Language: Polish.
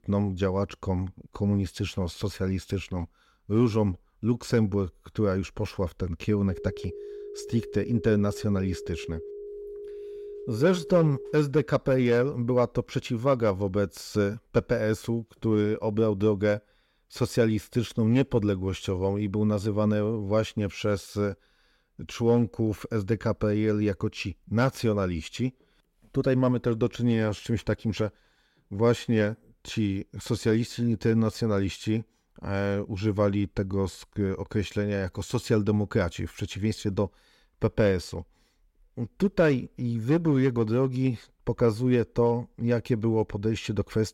działaczką komunistyczną, socjalistyczną, Różą Luksemburg, która już poszła w ten kierunek taki stricte internacjonalistyczny. Zresztą SDKPL była to przeciwwaga wobec PPS-u, który obrał drogę Socjalistyczną, niepodległościową i był nazywany właśnie przez członków SDKP jako ci nacjonaliści. Tutaj mamy też do czynienia z czymś takim, że właśnie ci socjaliści i te nacjonaliści używali tego określenia jako socjaldemokraci, w przeciwieństwie do PPS-u. Tutaj i wybór jego drogi pokazuje to, jakie było podejście do